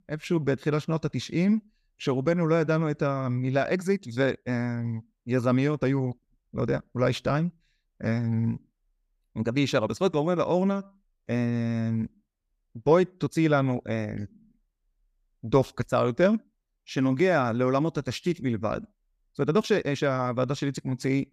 איפשהו בתחילת שנות התשעים, שרובנו לא ידענו את המילה אקזיט, ויזמיות היו, לא יודע, אולי שתיים. אממ... מגבי ישר הרבה זכויות, הוא אומר אורנה אממ... בואי תוציאי לנו דוח קצר יותר, שנוגע לעולמות התשתית בלבד. זאת אומרת, הדוח ש- שהוועדה של איציק מוציא,